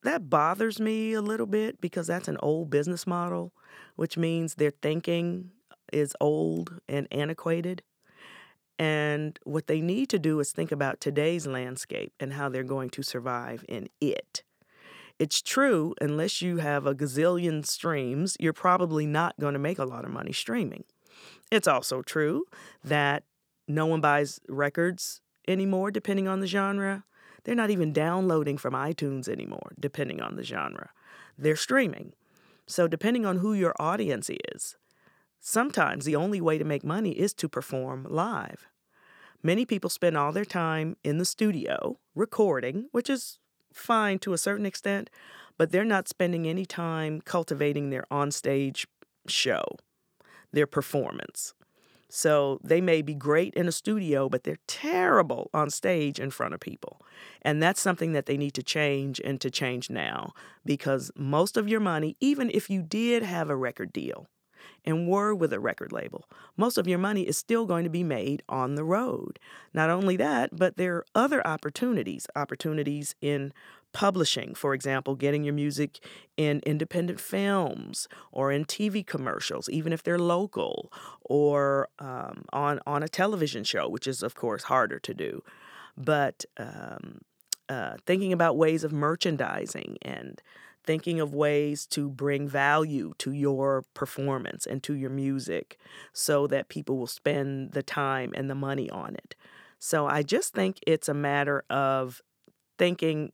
that bothers me a little bit because that's an old business model, which means their thinking is old and antiquated. And what they need to do is think about today's landscape and how they're going to survive in it. It's true, unless you have a gazillion streams, you're probably not going to make a lot of money streaming. It's also true that no one buys records anymore, depending on the genre. They're not even downloading from iTunes anymore, depending on the genre. They're streaming. So, depending on who your audience is, sometimes the only way to make money is to perform live. Many people spend all their time in the studio recording, which is fine to a certain extent, but they're not spending any time cultivating their onstage show, their performance. So, they may be great in a studio, but they're terrible on stage in front of people. And that's something that they need to change and to change now because most of your money, even if you did have a record deal and were with a record label, most of your money is still going to be made on the road. Not only that, but there are other opportunities, opportunities in Publishing, for example, getting your music in independent films or in TV commercials, even if they're local, or um, on on a television show, which is, of course, harder to do. But um, uh, thinking about ways of merchandising and thinking of ways to bring value to your performance and to your music, so that people will spend the time and the money on it. So I just think it's a matter of. Thinking